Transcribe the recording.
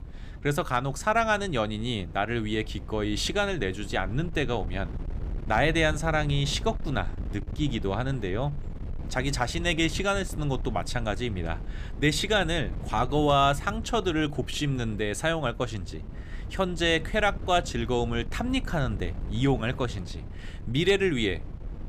그래서 간혹 사랑하는 연인이 나를 위해 기꺼이 시간을 내주지 않는 때가 오면 나에 대한 사랑이 식었구나 느끼기도 하는데요. 자기 자신에게 시간을 쓰는 것도 마찬가지입니다. 내 시간을 과거와 상처들을 곱씹는데 사용할 것인지, 현재의 쾌락과 즐거움을 탐닉하는데 이용할 것인지, 미래를 위해